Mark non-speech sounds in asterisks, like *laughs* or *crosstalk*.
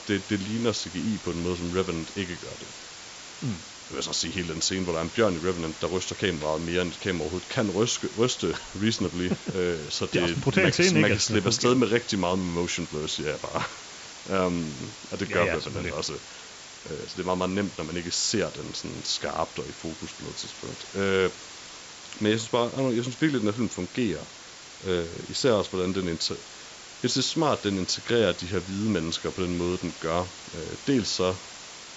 det, det ligner CGI på en måde, som Revenant ikke gør det. Mm. Jeg vil så sige hele den scene, hvor der er en bjørn i Revenant, der ryster kameraet mere, end et kamera overhovedet kan ryste, ryste reasonably. Uh, så det, *laughs* ja, man kan, kan slippe afsted med rigtig meget motion blurs, ja bare. Um, og det gør ja, ja, Revenant også. Så det er meget, meget, nemt, når man ikke ser den sådan skarpt og i fokus på noget tidspunkt. Øh, men jeg synes bare, jeg synes virkelig, at den her film fungerer. Øh, især også, hvordan den inter- jeg synes smart, den integrerer de her hvide mennesker på den måde, den gør. Øh, dels så